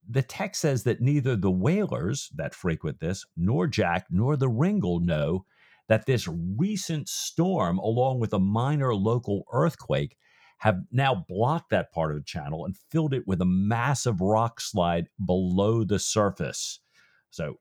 the text says that neither the whalers that frequent this, nor Jack, nor the Ringle know that this recent storm, along with a minor local earthquake, have now blocked that part of the channel and filled it with a massive rock slide below the surface. So,